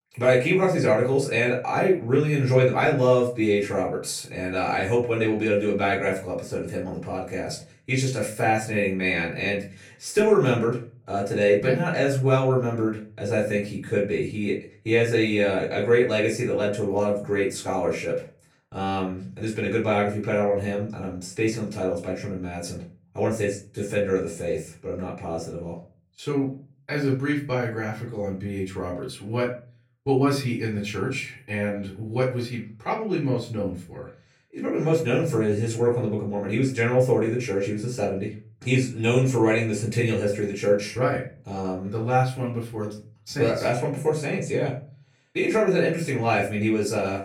but I came across these articles, and I really enjoyed them. I love B. H. Roberts, and uh, I hope one day we'll be able to do a biographical episode of him on the podcast. He's just a fascinating man, and still remembered uh, today, but yeah. not as well remembered as I think he could be. He he has a uh, a great legacy that led to a lot of great scholarship. Um, and there's been a good biography put out on him, and I'm spacing on the title. It's by Truman Madsen. I want to say it's Defender of the Faith, but I'm not positive. At all so as a brief biographical on B. H. Roberts, what what was he in the church, and what was he probably most known for? He's probably most known for his work on the Book of Mormon. He was the general authority of the church. He was a seventy. He's known for writing the Centennial History of the Church, right? Um, the last one before the saints. The last one before saints. Yeah, he had an interesting life. I mean, he was.